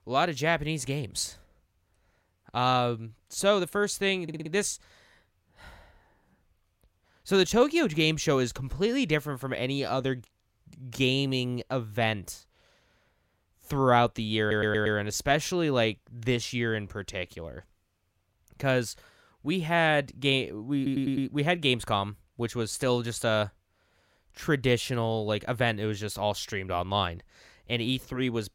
a lot of Japanese games. Um, so, the first thing, this. So, the Tokyo Game Show is completely different from any other gaming event throughout the year, and especially like this year in particular because we had game we, we had gamescom, which was still just a traditional like event it was just all streamed online and E3 was